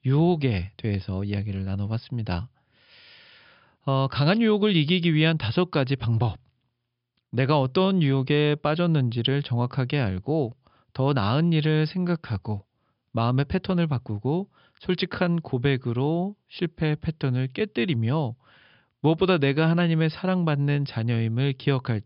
유혹에 대해서 이야기를 나눠 봤습니다. 어, 강한 유혹을 이기기 위한 다섯 가지 방법. 내가 어떤 유혹에 빠졌는지를 정확하게 알고 더 나은 일을 생각하고 마음의 패턴을 바꾸고 솔직한 고백으로 실패 패턴을 깨뜨리며 무엇보다 내가 하나님의 사랑받는 자녀임을 기억할